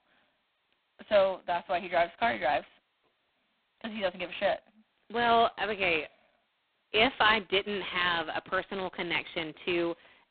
So that's why he drives car he drives cuz he doesn't give a shit. Well, okay. If I didn't have a personal connection to